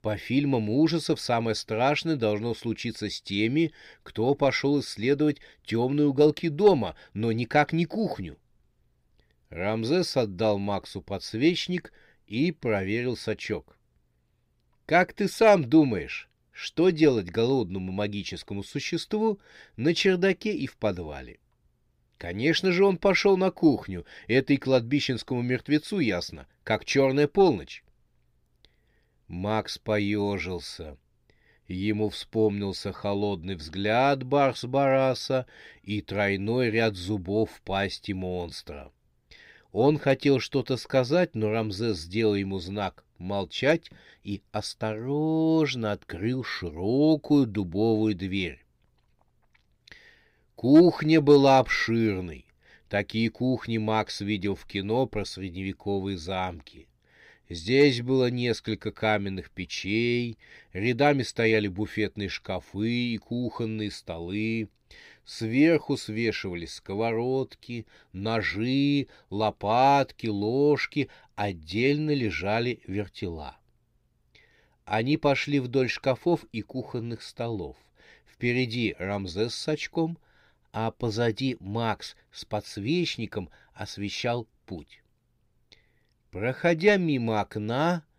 По фильмам ужасов самое страшное должно случиться с теми, кто пошел исследовать темные уголки дома, но никак не кухню. Рамзес отдал Максу подсвечник и проверил сачок. Как ты сам думаешь, что делать голодному магическому существу на чердаке и в подвале? Конечно же, он пошел на кухню. Это и кладбищенскому мертвецу ясно, как черная полночь. Макс поежился. Ему вспомнился холодный взгляд Барс Бараса и тройной ряд зубов в пасти монстра. Он хотел что-то сказать, но Рамзес сделал ему знак молчать и осторожно открыл широкую дубовую дверь. Кухня была обширной. Такие кухни Макс видел в кино про средневековые замки. Здесь было несколько каменных печей, рядами стояли буфетные шкафы и кухонные столы. Сверху свешивались сковородки, ножи, лопатки, ложки, отдельно лежали вертела. Они пошли вдоль шкафов и кухонных столов. Впереди Рамзес с очком — а позади Макс с подсвечником освещал путь. Проходя мимо окна,